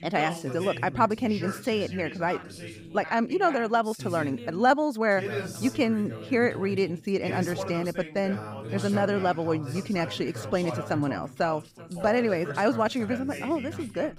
anti acids. And look, I probably can't even say it here because I like I'm you know, there are levels to learning, levels where you can hear it, read it and see it and understand it, but then there's another level where you can actually explain it to someone else. So, but anyways, I was watching your videos, I'm like, oh, this is good.